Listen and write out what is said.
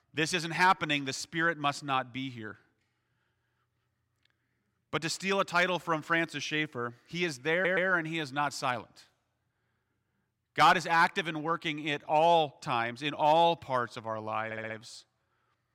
this isn't happening the spirit must not be here but to steal a title from francis schaeffer he is there and he is not silent god is active and working at all times in all parts of our lives